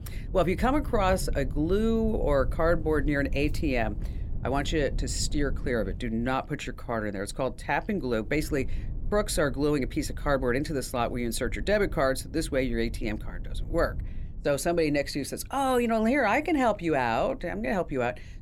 Well, if you come across a glue or cardboard near an ATM, I want you to steer clear of it. Do not put your card in there. It's called tapping glue. Basically. Crooks are gluing a piece of cardboard into the slot where you insert your debit card. So, this way your ATM card doesn't work. So, somebody next to you says, Oh, you know, here, I can help you out. I'm going to help you out.